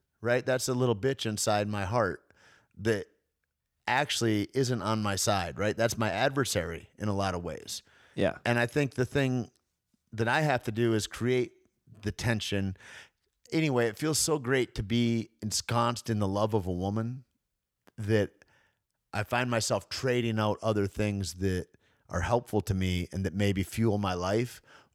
right that's a little bitch inside my heart that actually isn't on my side right that's my adversary in a lot of ways yeah and i think the thing that i have to do is create the tension anyway it feels so great to be ensconced in the love of a woman that i find myself trading out other things that are helpful to me and that maybe fuel my life